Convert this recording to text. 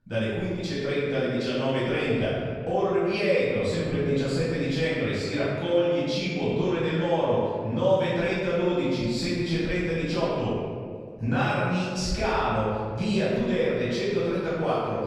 dalle 15.30 alle 19.30. Orvieto, sempre il 17 dicembre, si raccoglie cibo, Torre del Moro, 9.30 12, 16.30 18. Narni Scalo, via Tuderde 134,